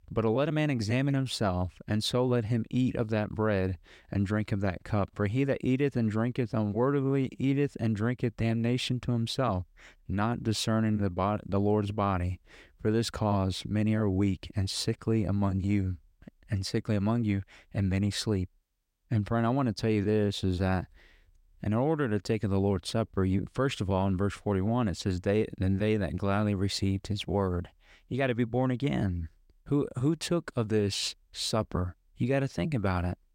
but a let a man examine himself and so let him eat of that bread and drink of that cup for he that eateth and drinketh unworthily eateth and drinketh damnation to himself not discerning the, bo- the lord's body for this cause many are weak and sickly among you and sickly among you and many sleep. and friend i want to tell you this is that in order to take of the lord's supper you first of all in verse forty one it says they and they that gladly received his word you got to be born again. Who, who took of this supper? You got to think about it.